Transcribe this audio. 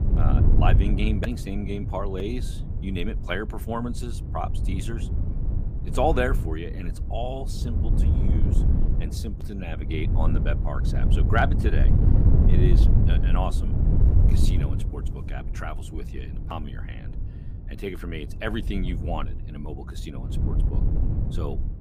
uh, live in game betting, same game parlays, you name it, player performances, props, teasers. It's all there for you and it's all simple to use. And simple to navigate on the Bet Parks app. So grab it today. It is a, an awesome casino and sports book app. It travels with you in the palm of your hand. And take it from me, it's everything you've wanted in a mobile casino and sports book. So